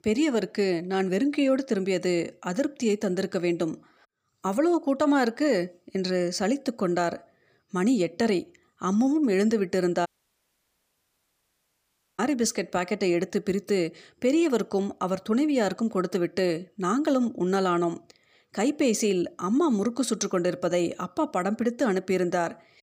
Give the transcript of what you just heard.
பெரியவருக்கு நான் வெறுங்கையோடு திரும்பியது அதிருப்தியை தந்திருக்க வேண்டும் அவ்வளவு கூட்டமாக இருக்கு என்று சலித்துக்கொண்டார் மணி எட்டரை அம்மும் எழுந்துவிட்டிருந்தாள் மேரி பிஸ்கட் பாக்கெட்டை எடுத்து பிரித்து பெரியவருக்கும் அவர் துணைவியாருக்கும் கொடுத்துவிட்டு நாங்களும் உண்ணலானோம் கைபேசியில் அம்மா முறுக்கு சுற்றுக் கொண்டிருப்பதை அப்பா படம் பிடித்து அனுப்பியிருந்தார்